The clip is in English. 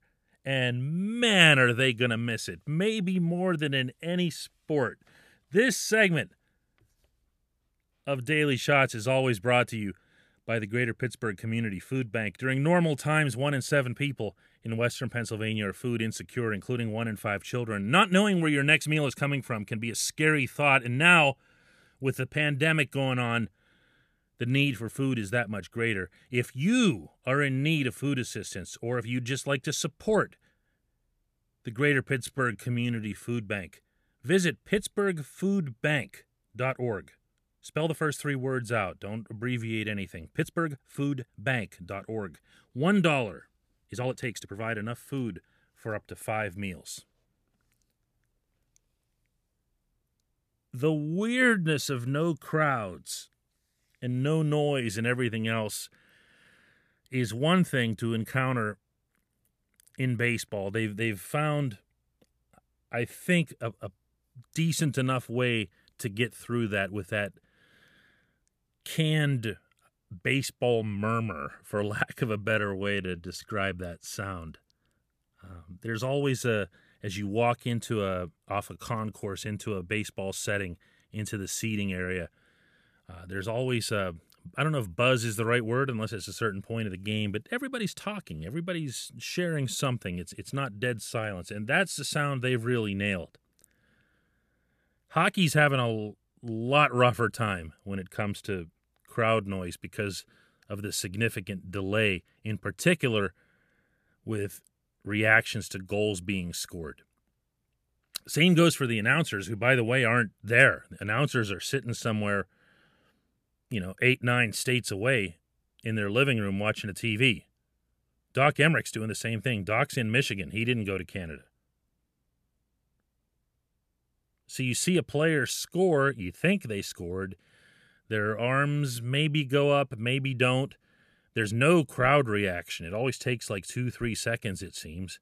And man, are they going to miss it. Maybe more than in any sport. This segment of Daily Shots is always brought to you. By the Greater Pittsburgh Community Food Bank. During normal times, one in seven people in Western Pennsylvania are food insecure, including one in five children. Not knowing where your next meal is coming from can be a scary thought. And now, with the pandemic going on, the need for food is that much greater. If you are in need of food assistance, or if you'd just like to support the Greater Pittsburgh Community Food Bank, visit pittsburghfoodbank.org. Spell the first three words out. Don't abbreviate anything. Pittsburghfoodbank.org. 1 dollar is all it takes to provide enough food for up to 5 meals. The weirdness of no crowds and no noise and everything else is one thing to encounter in baseball. They've they've found I think a, a decent enough way to get through that with that canned baseball murmur for lack of a better way to describe that sound uh, there's always a as you walk into a off a concourse into a baseball setting into the seating area uh, there's always a I don't know if buzz is the right word unless it's a certain point of the game but everybody's talking everybody's sharing something it's it's not dead silence and that's the sound they've really nailed hockey's having a lot rougher time when it comes to crowd noise because of the significant delay in particular with reactions to goals being scored same goes for the announcers who by the way aren't there the announcers are sitting somewhere you know eight nine states away in their living room watching a TV Doc Emrick's doing the same thing Doc's in Michigan he didn't go to Canada so, you see a player score, you think they scored. Their arms maybe go up, maybe don't. There's no crowd reaction. It always takes like two, three seconds, it seems.